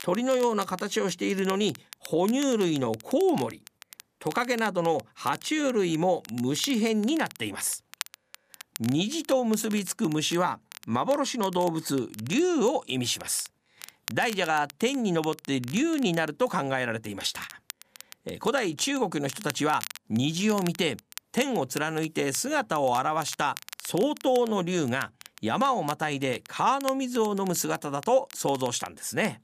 鳥のような形をしているのに、哺乳類のコウモリ。トカゲなどの爬虫類も虫変になっています。虹と結びつく虫は、幻の動物、竜を意味します。大蛇が天に登って龍になると考えられていました。古代中国の人たちは虹を見て天を貫いて姿を表した相当の竜が山をまたいで川の水を飲む姿だと想像したんですね